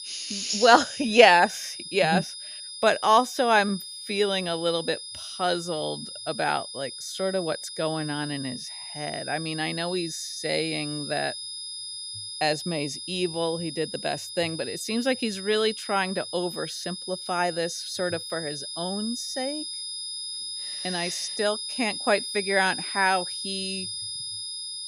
well yes yes but also i'm feeling a little bit puzzled about like sort of what's going on in his head i mean i know he's saying that esme's evil he did the best thing but it seems like he's really trying to oversimplify this sort of for his own sake and i still can't quite figure out how he